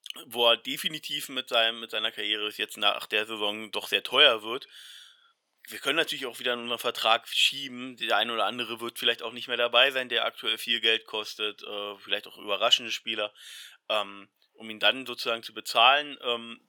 wo er definitiv mit seinem mit seiner Karriere ist jetzt nach der Saison doch sehr teuer wird wir können natürlich auch wieder in unseren Vertrag schieben der eine oder andere wird vielleicht auch nicht mehr dabei sein der aktuell viel Geld kostet äh, vielleicht auch überraschende Spieler ähm. Um ihn dann sozusagen zu bezahlen, ähm,